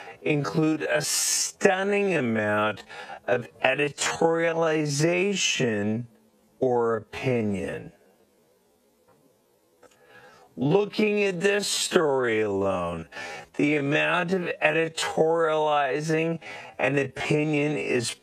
include a stunning amount of editorialization or opinion. Looking at this story alone, the amount of editorializing and opinion is